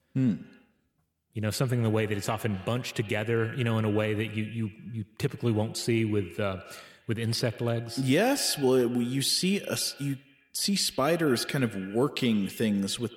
hmm. you know something in the way that it's often bunched together you know in a way that you, you, you typically won't see with, uh, with insect legs yes well you see a you... See spiders kind of working things with